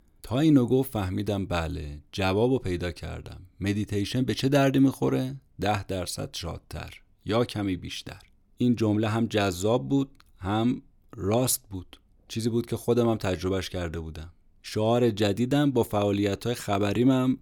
تا اینو گفت فهمیدم بله جوابو پیدا کردم مدیتیشن به چه دردی میخوره ده درصد شادتر یا کمی بیشتر این جمله هم جذاب بود هم راست بود چیزی بود که خودم هم تجربهش کرده بودم شعار جدیدم با فعالیت های خبریم هم